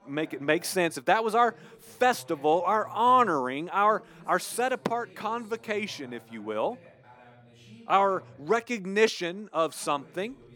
make it make sense if that was our festival our honoring our our set apart convocation if you will our recognition of something